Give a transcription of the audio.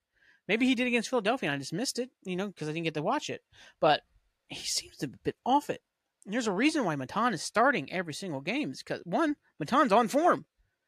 Maybe he did against Philadelphia, and I just missed it, you know, because I didn't get to watch it. But he seems a bit off it. And there's a reason why Matan is starting every single game. Because, one, Matan's on form.